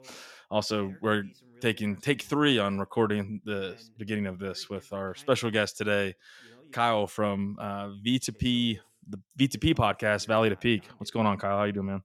also we're taking take three on recording the beginning of this with our special guest today, Kyle from uh, V2P, the V2P podcast, Valley to Peak. What's going on, Kyle? How you doing, man?